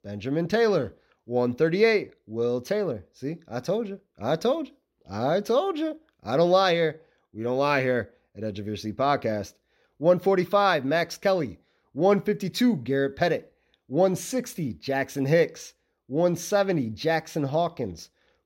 Benjamin Taylor, one thirty-eight. Will Taylor, see, I told you, I told you, I told you, I don't lie here. We don't lie here at Edge of Your Seat Podcast. One forty-five. Max Kelly, one fifty-two. Garrett Pettit, one sixty. Jackson Hicks, one seventy. Jackson Hawkins,